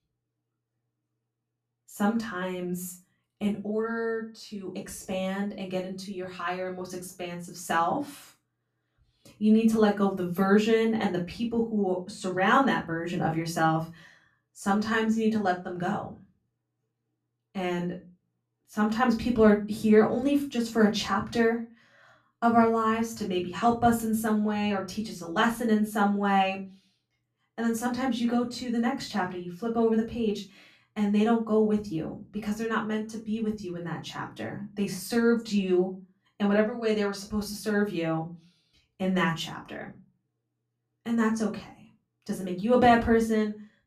sometimes in order to expand and get into your higher and most expansive self you need to let go of the version and the people who surround that version of yourself. Sometimes you need to let them go. And sometimes people are here only f- just for a chapter of our lives to maybe help us in some way or teach us a lesson in some way. And then sometimes you go to the next chapter, you flip over the page, and they don't go with you because they're not meant to be with you in that chapter. They served you in whatever way they were supposed to serve you in that chapter and that's okay does it make you a bad person